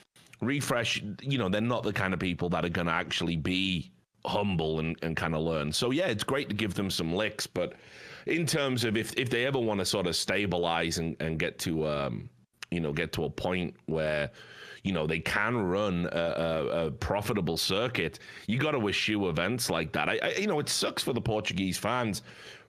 Refresh, you know, they're not the kind of people that are going to actually be humble and, and kind of learn. So yeah, it's great to give them some licks, but in terms of if, if they ever want to sort of stabilize and, and get to um you know get to a point where, you know, they can run a, a, a profitable circuit, you gotta issue events like that. I, I you know it sucks for the Portuguese fans,